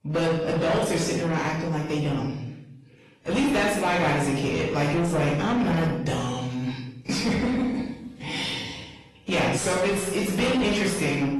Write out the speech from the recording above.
but adults are sitting around acting like they don't at least that's what i got as a kid like it was like i'm not dumb yeah so it's it's been interesting